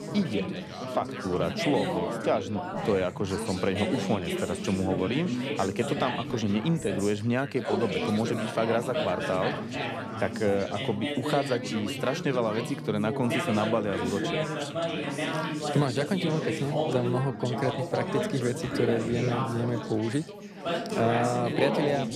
ide, faktúra, človek, stiaž, no, to je ako, že som pre neho ufonec teraz, čo mu hovorím, ale keď to tam akože neintegruješ v nejakej podobe, to môže byť fakt raz za kvartál, tak uh, akoby uchádza ti strašne veľa vecí, ktoré na konci sa nabalia a úročia. Tomáš, ďakujem ti veľmi pekne za mnoho konkrétnych praktických vecí, ktoré vieme, vieme použiť. Priatelia,